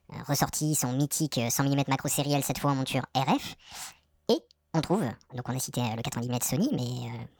ressorti son mythique 100 mm macro-sériel, cette fois en monture RF. Et on trouve, donc on a cité le 90 mm Sony, mais...